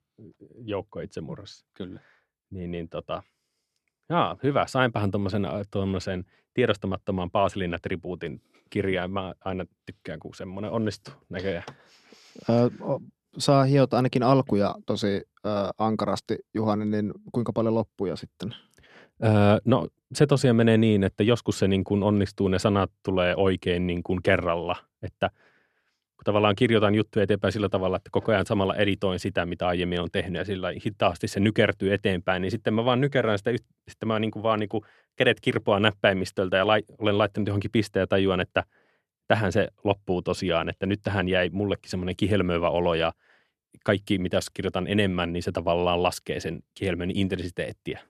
joukko itsemurrassa. Kyllä. Niin, niin, tota. Jaa, hyvä, sainpahan tuommoisen tiedostamattoman Paasilinna-tribuutin kirjaa. Mä aina tykkään, kun semmoinen onnistuu näköjään. Ä- saa hiota ainakin alkuja tosi äh, ankarasti, Juhani, niin kuinka paljon loppuja sitten? Öö, no se tosiaan menee niin, että joskus se niin kun onnistuu, ne sanat tulee oikein niin kun kerralla, että kun tavallaan kirjoitan juttuja eteenpäin sillä tavalla, että koko ajan samalla editoin sitä, mitä aiemmin on tehnyt ja sillä hitaasti se nykertyy eteenpäin, niin sitten mä vaan nykerään sitä, sitten mä niin vaan niin kädet kirpoa näppäimistöltä ja lai- olen laittanut johonkin pisteen ja tajuan, että tähän se loppuu tosiaan, että nyt tähän jäi mullekin semmoinen kihelmöivä olo ja kaikki, mitä jos kirjoitan enemmän, niin se tavallaan laskee sen kielmen intensiteettiä,